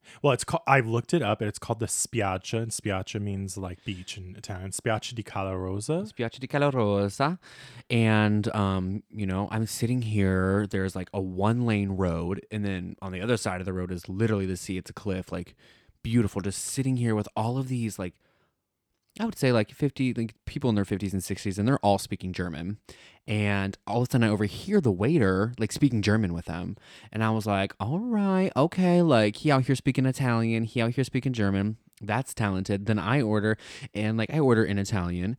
well it's called I've looked it up and it's called the Spiaggia and Spiaggia means like beach in Italian Spiaggia di Cala Rosa Spiaggia di Cala Rosa and um, you know I'm sitting here there's like a one lane road and then on the other side of the road is literally the sea it's a cliff like beautiful just sitting here with all of these like i would say like 50 like people in their 50s and 60s and they're all speaking german and all of a sudden i overhear the waiter like speaking german with them and i was like all right okay like he out here speaking italian he out here speaking german that's talented then i order and like i order in italian